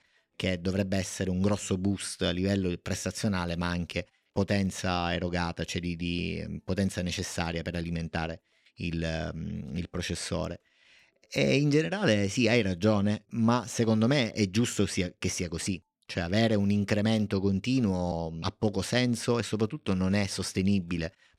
che dovrebbe essere un grosso boost a livello prestazionale, ma anche potenza erogata, cioè di, di potenza necessaria per alimentare il, il processore. E in generale sì, hai ragione, ma secondo me è giusto sia, che sia così. Cioè avere un incremento continuo ha poco senso e soprattutto non è sostenibile